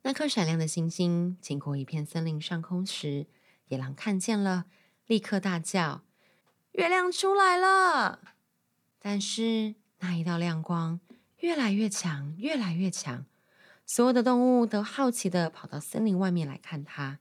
那颗闪亮的星星经过一片森林上空时，野狼看见了，立刻大叫：“月亮出来了！”但是那一道亮光越来越强，越来越强，所有的动物都好奇的跑到森林外面来看它